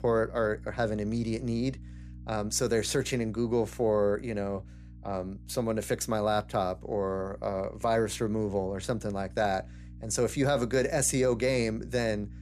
are, are have an immediate need, um, so they're searching in Google for you know um, someone to fix my laptop or uh, virus removal or something like that. And so if you have a good SEO game, then